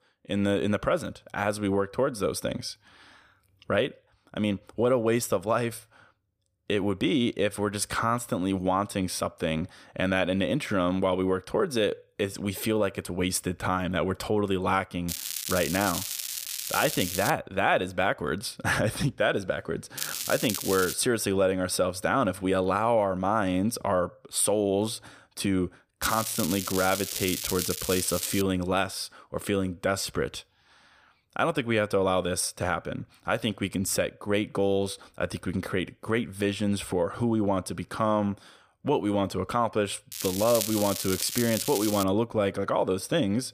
in the in the present as we work towards those things. Right? I mean, what a waste of life it would be if we're just constantly wanting something and that in the interim while we work towards it is we feel like it's wasted time that we're totally lacking right now. I think that that is backwards. I think that is backwards. I think we're seriously letting ourselves down if we allow our minds, our souls to constantly gravitate towards a place of feeling less or feeling desperate. I don't think we have to allow this to happen. I think we can set great goals. I think we can create great visions for who we want to become, what we want to accomplish, the love we want to experience, what we want to look like, like all those things.